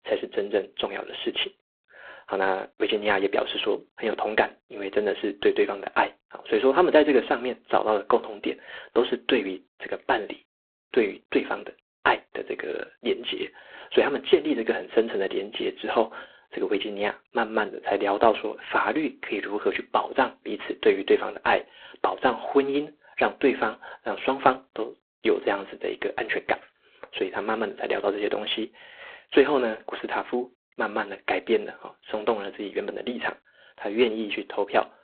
才是真正重要的事情。好，那维吉尼亚也表示说很有同感，因为真的是对对方的爱啊。所以说，他们在这个上面找到的共同点，都是对于这个伴侣、对于对方的爱的这个连结。所以他们建立了一个很深层的连结之后。这个维吉尼亚慢慢的才聊到说，法律可以如何去保障彼此对于对方的爱，保障婚姻，让对方，让双方都有这样子的一个安全感。所以他慢慢的才聊到这些东西。最后呢，古斯塔夫慢慢的改变了，哈，松动了自己原本的立场，他愿意去投票